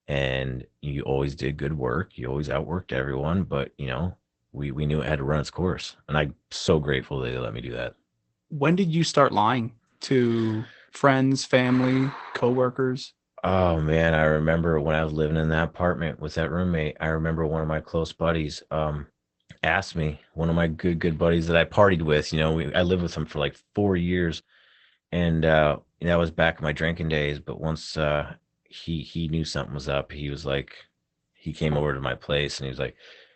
and you always did good work you always outworked everyone but you know we, we knew it had to run its course and i'm so grateful they let me do that when did you start lying to friends family coworkers oh man i remember when i was living in that apartment with that roommate i remember one of my close buddies um asked me one of my good good buddies that i partied with you know we, i lived with him for like 4 years and uh that was back in my drinking days but once uh he, he knew something was up he was like he came over to my place and he was like